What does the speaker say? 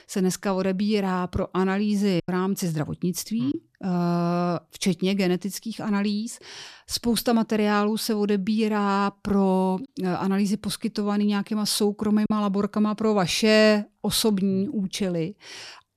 se dneska odebírá pro analýzy v rámci zdravotnictví, hmm. včetně genetických analýz. Spousta materiálů se odebírá pro analýzy poskytované nějakýma soukromými laborkama pro vaše osobní účely.